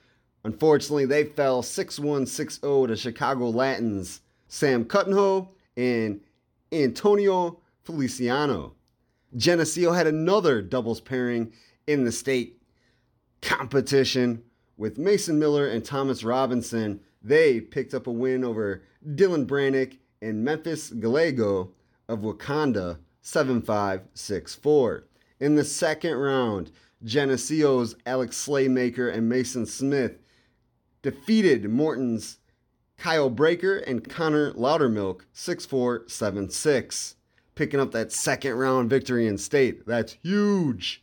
Unfortunately, they fell 6 1 6 0 to Chicago Latins Sam Cuttenhoe and Antonio Feliciano. Geneseo had another doubles pairing in the state competition with Mason Miller and Thomas Robinson. They picked up a win over Dylan Branick and Memphis Gallego of Wakanda. 7564 In the second round, Geneseo's Alex Slaymaker and Mason Smith defeated Mortons' Kyle Breaker and Connor Loudermilk six four seven six, picking up that second round victory in state. That's huge.